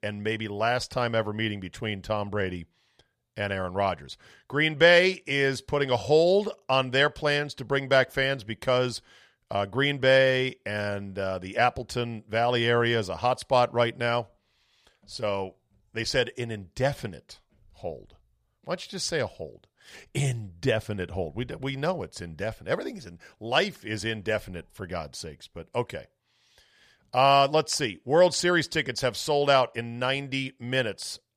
and maybe last time ever meeting between Tom Brady and Aaron Rodgers. Green Bay is putting a hold on their plans to bring back fans because uh, Green Bay and uh, the Appleton Valley area is a hot spot right now. So they said an indefinite hold. Why don't you just say a hold? Indefinite hold. We We know it's indefinite. Everything is in, life is indefinite for God's sakes, but okay. Uh let's see. World Series tickets have sold out in 90 minutes.